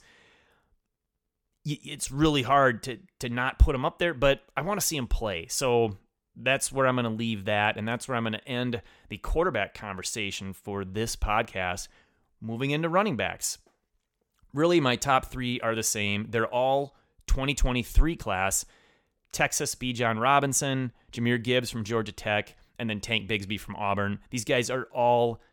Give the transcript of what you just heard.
It's really hard to to not put him up there, but I want to see him play. So that's where I'm going to leave that, and that's where I'm going to end the quarterback conversation for this podcast. Moving into running backs, really, my top three are the same. They're all twenty twenty-three class: Texas B. John Robinson, Jameer Gibbs from Georgia Tech and then Tank Bigsby from Auburn. These guys are all